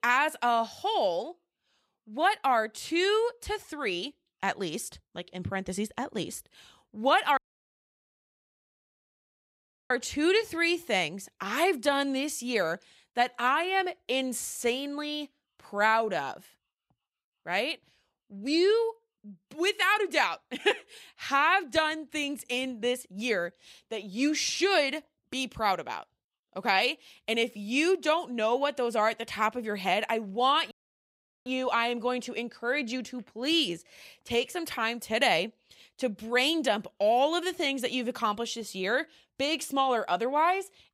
as a whole, what are 2 to 3 at least like in parentheses at least what are 2 to 3 things I've done this year that I am insanely proud of right you without a doubt have done things in this year that you should be proud about Okay. And if you don't know what those are at the top of your head, I want you, I am going to encourage you to please take some time today to brain dump all of the things that you've accomplished this year, big, small, or otherwise,